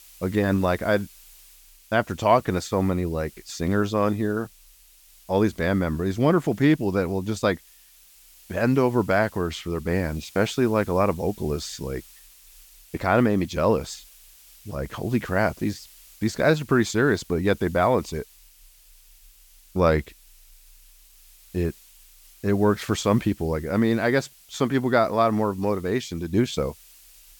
Again, like, I, after talking to so many like singers on here, all these band members, these wonderful people that will just like bend over backwards for their band, especially like a lot of vocalists, like, it kind of made me jealous. Like, holy crap, these these guys are pretty serious, but yet they balance it. Like it it works for some people. Like, I mean, I guess some people got a lot more motivation to do so.